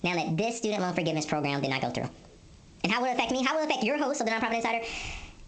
now that this student loan forgiveness program did not go through. And how will it affect me? How will it affect your host of the Nonprofit Insider?